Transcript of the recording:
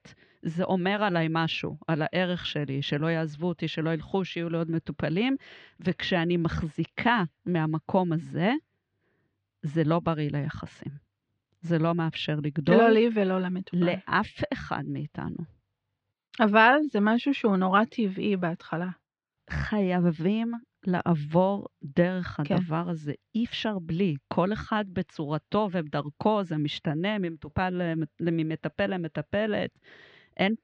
זה אומר עליי משהו, על הערך שלי, שלא יעזבו אותי, שלא ילכו, שיהיו לי עוד מטופלים, וכשאני מחזיקה מהמקום הזה, זה לא בריא ליחסים. זה לא מאפשר לגדול לא לי ולא למטופל. לאף אחד מאיתנו. אבל זה משהו שהוא נורא טבעי בהתחלה. חייבים לעבור דרך הדבר כן. הזה. אי אפשר בלי. כל אחד בצורתו ובדרכו, זה משתנה ממטופל למטפל למטפלת. אין